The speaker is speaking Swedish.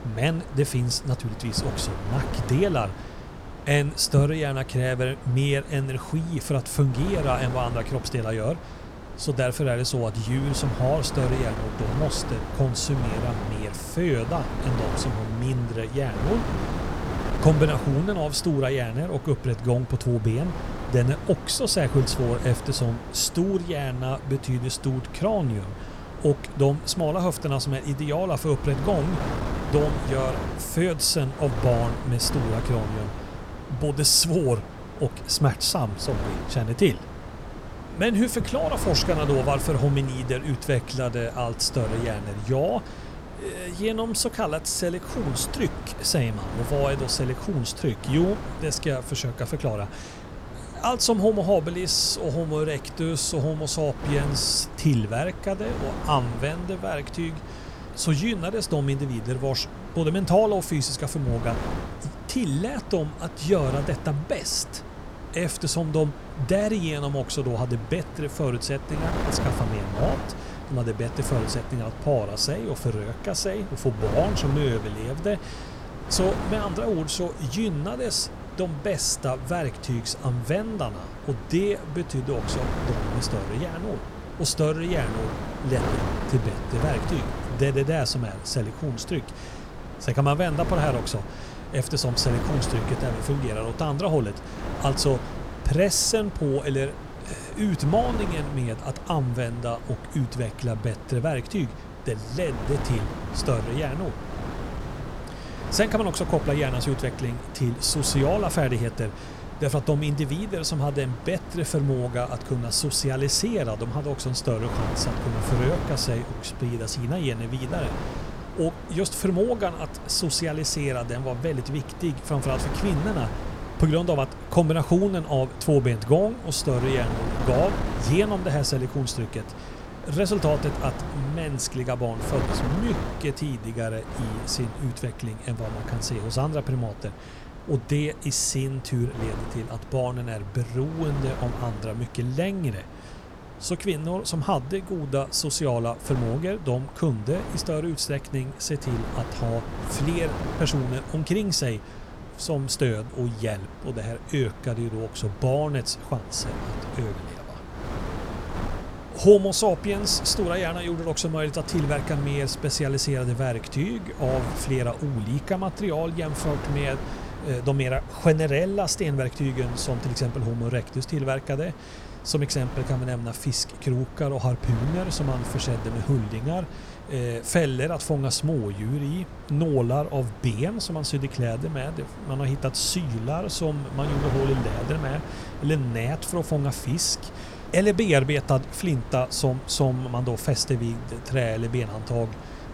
men det finns naturligtvis också nackdelar. En större hjärna kräver mer energi för att fungera än vad andra kroppsdelar gör. Så därför är det så att djur som har större hjärnor, de måste konsumera mer föda än de som har mindre hjärnor. Kombinationen av stora hjärnor och upprättgång på två ben den är också särskilt svår eftersom stor hjärna betyder stort kranium och de smala höfterna som är ideala för upprättgång de gör födseln av barn med stora kranium både svår och smärtsam som vi känner till. Men hur förklarar forskarna då varför hominider utvecklade allt större hjärnor? Ja, Genom så kallat selektionstryck säger man, och vad är då selektionstryck? Jo, det ska jag försöka förklara. Allt som Homo Habilis och Homo Erectus och Homo sapiens tillverkade och använde verktyg så gynnades de individer vars både mentala och fysiska förmåga tillät dem att göra detta bäst eftersom de därigenom också då hade bättre förutsättningar att skaffa mer mat, de hade bättre förutsättningar att para sig och föröka sig och få barn som överlevde. Så med andra ord så gynnades de bästa verktygsanvändarna och det betydde också de med större hjärnor. Och större hjärnor ledde till bättre verktyg. Det är det där som är selektionstryck. Sen kan man vända på det här också eftersom selektionstrycket även fungerar åt andra hållet. Alltså pressen på eller utmaningen med att använda och utveckla bättre verktyg det ledde till större hjärnor. Sen kan man också koppla hjärnans utveckling till sociala färdigheter därför att de individer som hade en bättre förmåga att kunna socialisera de hade också en större chans att kunna föröka sig och sprida sina gener vidare. Och just förmågan att socialisera den var väldigt viktig framförallt för kvinnorna på grund av att kombinationen av tvåbent gång och större hjärnor gav genom det här selektionstrycket resultatet att mänskliga barn föddes mycket tidigare i sin utveckling än vad man kan se hos andra primater och det i sin tur leder till att barnen är beroende av andra mycket längre. Så kvinnor som hade goda sociala förmågor, de kunde i större utsträckning se till att ha fler personer omkring sig som stöd och hjälp och det här ökade ju då också barnets chanser att överleva. Homo sapiens stora hjärna gjorde det också möjligt att tillverka mer specialiserade verktyg av flera olika material jämfört med de mer generella stenverktygen som till exempel Homo erectus tillverkade. Som exempel kan vi nämna fiskkrokar och harpuner som man försedde med huldingar. fällor att fånga smådjur i, nålar av ben som man sydde kläder med, man har hittat sylar som man gjorde hål i läder med, eller nät för att fånga fisk, eller bearbetad flinta som, som man fäste vid trä eller benhandtag